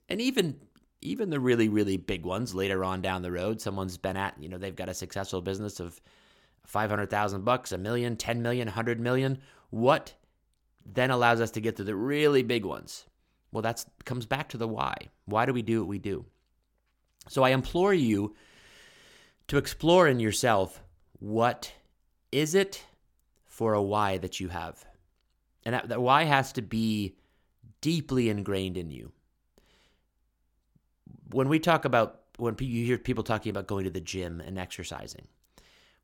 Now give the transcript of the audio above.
and even even the really, really big ones later on down the road, someone's been at, you know, they've got a successful business of 500,000 bucks, a million, 10 million, 100 million. What then allows us to get to the really big ones? Well, that comes back to the why. Why do we do what we do? So I implore you to explore in yourself what is it for a why that you have? And that, that why has to be deeply ingrained in you. When we talk about, when you hear people talking about going to the gym and exercising,